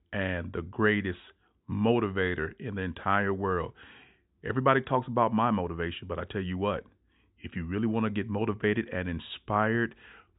and the greatest motivator in the entire world. Everybody talks about my motivation, but I tell you what, if you really want to get motivated and inspired,